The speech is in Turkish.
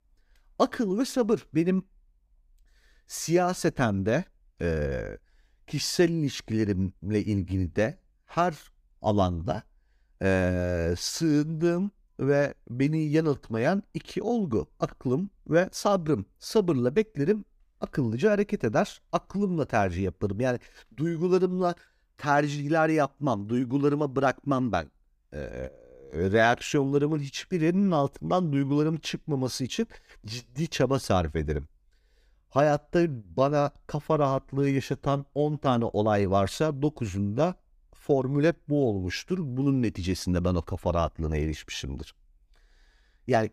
Akıl ve sabır benim siyaseten kişisel ilişkilerimle ilgili de her alanda, sığındığım ve beni yanıltmayan iki olgu aklım ve sabrım sabırla beklerim akıllıca hareket eder aklımla tercih yaparım yani duygularımla tercihler yapmam duygularıma bırakmam ben eee reaksiyonlarımın hiçbirinin altından duygularım çıkmaması için ciddi çaba sarf ederim hayatta bana kafa rahatlığı yaşatan 10 tane olay varsa 9'unda formül bu olmuştur. Bunun neticesinde ben o kafa rahatlığına erişmişimdir. Yani